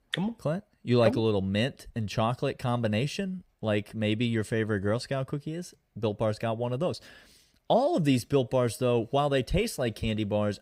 Come on, Clint. You like a little mint and chocolate combination, like maybe your favorite Girl Scout cookie is. Built bars got one of those. All of these built bars, though, while they taste like candy bars,